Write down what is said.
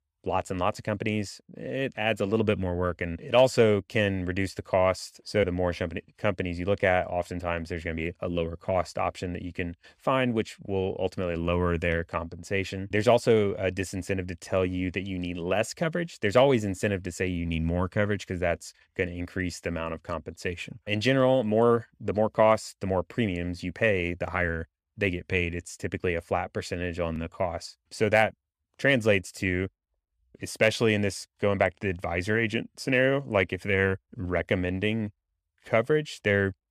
lots and lots of companies it adds a little bit more work and it also can reduce the cost so the more companies you look at oftentimes there's going to be a lower cost option that you can find which will ultimately lower their compensation there's also a disincentive to tell you that you need less coverage there's always incentive to say you need more coverage because that's going to increase the amount of compensation in general more the more costs the more premiums you pay the higher they get paid it's typically a flat percentage on the cost so that translates to Especially in this going back to the advisor agent scenario, like if they're recommending coverage, they're